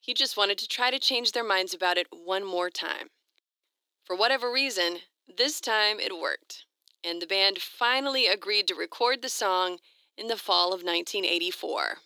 He just wanted to try to change their minds about it one more time. For whatever reason, this time it worked, and the band finally agreed to record the song in the fall of 1984.